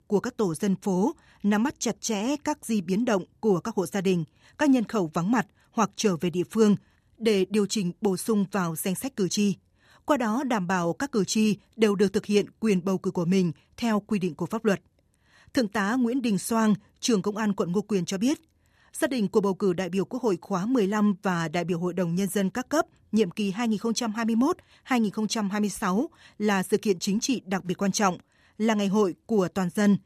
của các tổ dân phố nắm mắt chặt chẽ các di biến động của các hộ gia đình, các nhân khẩu vắng mặt hoặc trở về địa phương để điều chỉnh bổ sung vào danh sách cử tri. Qua đó đảm bảo các cử tri đều được thực hiện quyền bầu cử của mình theo quy định của pháp luật. Thượng tá Nguyễn Đình Soang, trưởng công an quận Ngô Quyền cho biết, Xác định của bầu cử đại biểu Quốc hội khóa 15 và đại biểu Hội đồng Nhân dân các cấp nhiệm kỳ 2021-2026 là sự kiện chính trị đặc biệt quan trọng, là ngày hội của toàn dân,